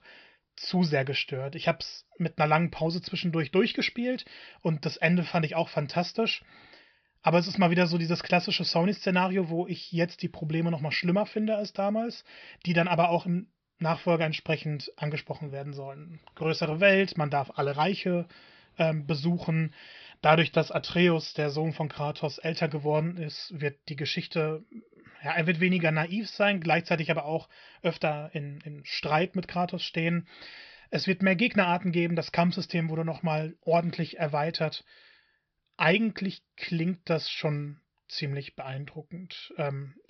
zu sehr gestört. Ich habe es mit einer langen Pause zwischendurch durchgespielt, und das Ende fand ich auch fantastisch. Aber es ist mal wieder so dieses klassische Sony-Szenario, wo ich jetzt die Probleme noch mal schlimmer finde als damals, die dann aber auch im Nachfolger entsprechend angesprochen werden sollen. Größere Welt, man darf alle Reiche äh, besuchen. Dadurch, dass Atreus der Sohn von Kratos älter geworden ist, wird die Geschichte ja er wird weniger naiv sein, gleichzeitig aber auch öfter in, in Streit mit Kratos stehen. Es wird mehr Gegnerarten geben, das Kampfsystem wurde noch mal ordentlich erweitert. Eigentlich klingt das schon ziemlich beeindruckend. Ähm,